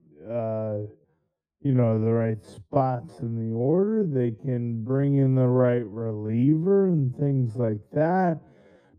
uh, you know, the right spots in the order. They can bring in the right reliever and things like that.